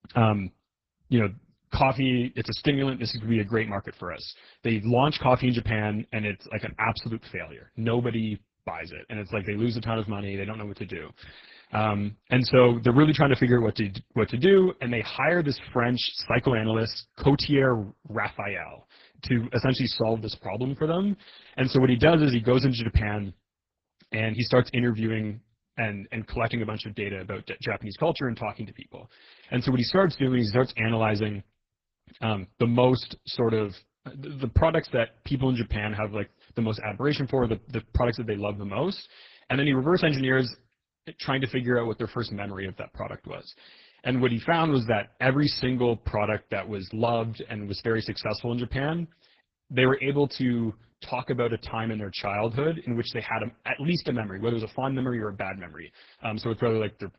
um, you know, coffee, it's a stimulant. This could be a great market for us. They've launched coffee in Japan and it's like an absolute failure. Nobody buys it. And it's like they lose a ton of money. They don't know what to do. Um, and so they're really trying to figure out what to, what to do. And they hire this French psychoanalyst, Cotier Raphael to essentially solve this problem for them and so what he does is he goes into japan and he starts interviewing and, and collecting a bunch of data about de- japanese culture and talking to people and so what he starts doing is he starts analyzing um, the most sort of the, the products that people in japan have like the most admiration for the, the products that they love the most and then he reverse engineers trying to figure out what their first memory of that product was and what he found was that every single product that was loved and was very successful in japan they were able to talk about a time in their childhood in which they had a, at least a memory whether it was a fond memory or a bad memory um, so it's rather like their,